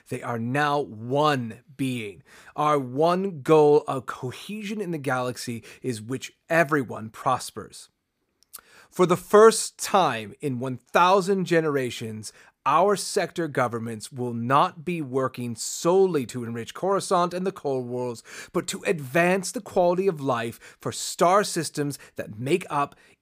they are now one being. Our one goal of cohesion in the galaxy is which everyone prospers. For the first time in 1,000 generations, our sector governments will not be working solely to enrich Coruscant and the Cold Worlds, but to advance the quality of life for star systems that make up